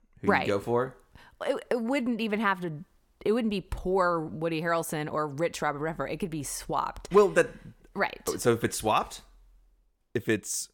who right. you'd go for? It, it wouldn't even have to, it wouldn't be poor Woody Harrelson or rich Robert Redford. It could be swapped. Well, that, right. So if it's swapped, if it's